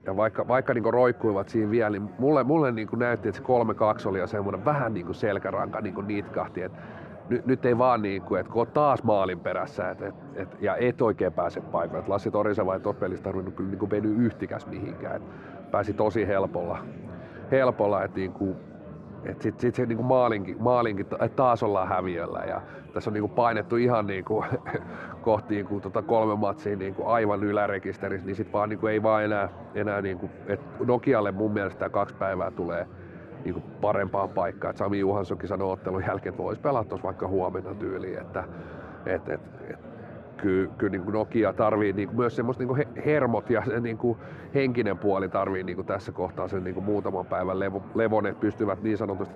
ja vaikka, vaikka niin roikkuivat siinä vielä, niin mulle, mulle niin näytti, että se 3-2 oli semmoinen vähän niin kuin selkäranka niin kuin nitkahti, että nyt, nyt ei vaan niinku että kun taas maalin perässä et, et, et, ja et oikein pääse paikoille. Että Lassi Torisa vai tuossa kyllä yhtikäs mihinkään. Et pääsi tosi helpolla, helpolla että niin kuin, sitten sit se niinku maalinkin, että taas ollaan häviöllä ja tässä on niinku painettu ihan niinku, kohti niinku tota kolme matsiin niinku aivan ylärekisterissä, niin sitten vaan niinku ei vaan enää, enää niinku, että Nokialle mun mielestä tämä kaksi päivää tulee niinku parempaan paikkaan. Sami Juhansokin sanoi ottelun jälkeen, että voisi pelata tuossa vaikka huomenna tyyliin, että et, et, et. Ky, ky, niin kuin Nokia tarvitsee niin myös semmoiset niin hermot ja se, niin kuin henkinen puoli tarvii niin kuin tässä kohtaa sen niin kuin muutaman päivän levonet pystyvät niin